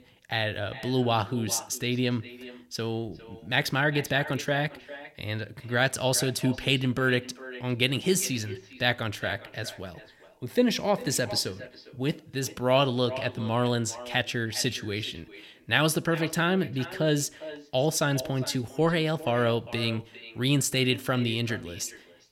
at uh, Blue Wahoos Stadium. So Max Meyer gets back on track. And congrats also to Peyton Burdick on getting his season back on track as well. We finish off this episode with this broad look at the Marlins catcher situation. Now is the perfect time because all signs point to Jorge Alfaro being reinstated from the injured list.